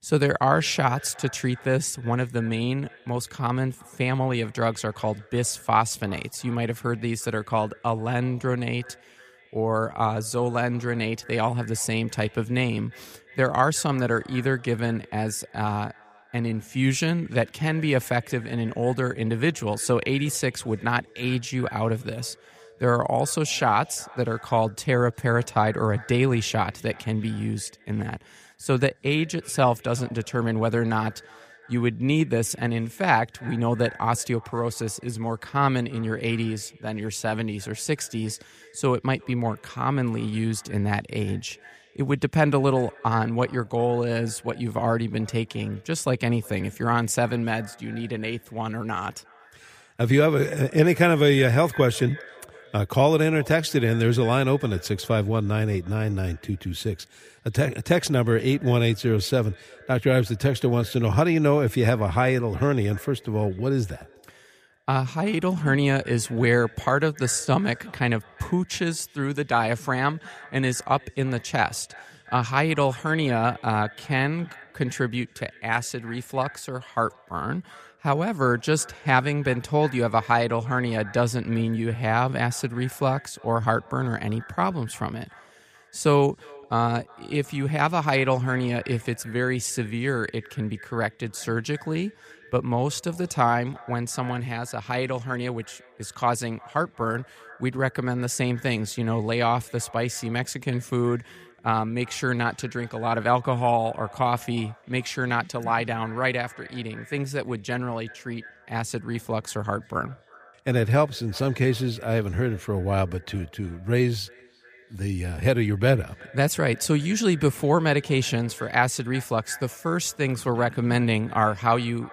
So, there are shots to treat this. One of the main, most common family of drugs are called bisphosphonates. You might have heard these that are called alendronate or uh, zolendronate. They all have the same type of name. There are some that are either given as uh, an infusion that can be effective in an older individual. So, 86 would not age you out of this. There are also shots that are called teraparatide or a daily shot that can be used in that. So, the age itself doesn't determine whether or not you would need this. And in fact, we know that osteoporosis is more common in your 80s than your 70s or 60s. So, it might be more commonly used in that age. It would depend a little on what your goal is, what you've already been taking, just like anything. If you're on seven meds, do you need an eighth one or not? If you have a, any kind of a health question. Uh, call it in or text it in. There's a line open at 651-989-9226. A, te- a text number, 81807. Dr. Ives, the texter wants to know, how do you know if you have a hiatal hernia? And first of all, what is that? A uh, hiatal hernia is where part of the stomach kind of pooches through the diaphragm and is up in the chest. A hiatal hernia uh, can contribute to acid reflux or heartburn. However, just having been told you have a hiatal hernia doesn't mean you have acid reflux or heartburn or any problems from it. So, uh, if you have a hiatal hernia, if it's very severe, it can be corrected surgically. But most of the time, when someone has a hiatal hernia which is causing heartburn, we'd recommend the same things. You know, lay off the spicy Mexican food. Um, make sure not to drink a lot of alcohol or coffee make sure not to lie down right after eating things that would generally treat acid reflux or heartburn and it helps in some cases i haven't heard it for a while but to to raise the head of your bed up that's right so usually before medications for acid reflux the first things we're recommending are how you